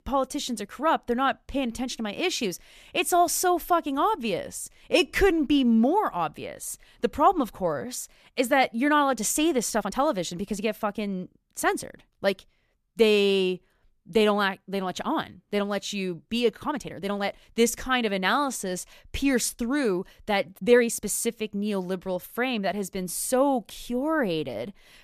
Politicians are corrupt. They're not paying attention to my issues. It's all so fucking obvious. It couldn't be more obvious." The problem, of course, is that you're not allowed to say this stuff on television because you get fucking censored. Like they they don't act, they don't let you on. They don't let you be a commentator. They don't let this kind of analysis pierce through that very specific neoliberal frame that has been so curated